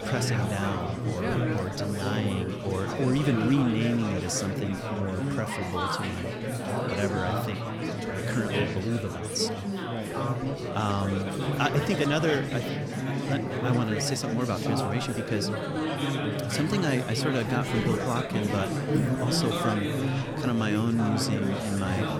pressing down or yeah. or denying or or even renaming it as something more preferable to my whatever I think I currently believe about stuff, right. Um, I, I think another i th- I want to say something more about transformation because. Something I I sort of got from Bill Plotkin, but also from kind of my own musing in my